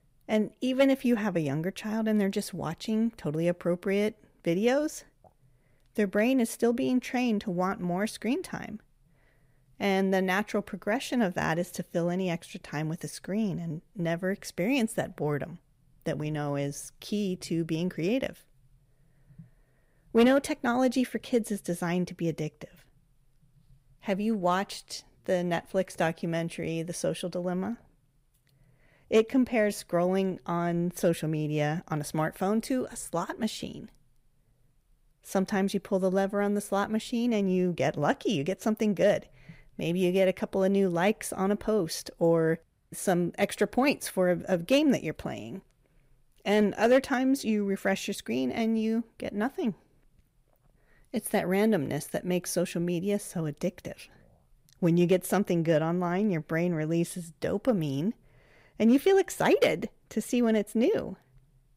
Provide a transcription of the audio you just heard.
And even if you have a younger child and they're just watching totally appropriate videos, their brain is still being trained to want more screen time. And the natural progression of that is to fill any extra time with a screen and never experience that boredom that we know is key to being creative. We know technology for kids is designed to be addictive. Have you watched the Netflix documentary, The Social Dilemma? It compares scrolling on social media on a smartphone to a slot machine. Sometimes you pull the lever on the slot machine and you get lucky. You get something good. Maybe you get a couple of new likes on a post or some extra points for a, a game that you're playing. And other times you refresh your screen and you get nothing. It's that randomness that makes social media so addictive. When you get something good online, your brain releases dopamine and you feel excited to see when it's new.